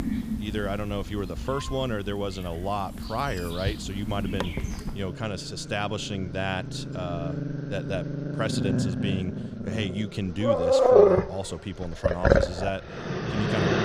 either, I don't know if you were the first one or there wasn't a lot prior, right? So you might've been, you know, kind of establishing that, uh, that, that precedence as being, Hey, you can do this for also people in the front office. Is that, can you kind of